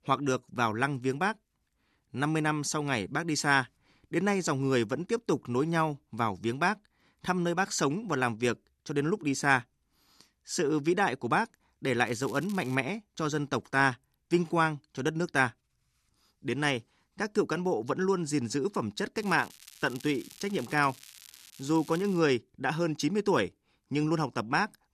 hoặc được vào lăng viếng bác. 50 năm sau ngày bác đi xa, đến nay dòng người vẫn tiếp tục nối nhau vào viếng bác, thăm nơi bác sống và làm việc cho đến lúc đi xa. Sự vĩ đại của bác để lại dấu ấn mạnh mẽ cho dân tộc ta, vinh quang cho đất nước ta. Đến nay, các cựu cán bộ vẫn luôn gìn giữ phẩm chất cách mạng, tận tụy, trách nhiệm cao. Dù có những người đã hơn 90 tuổi nhưng luôn học tập bác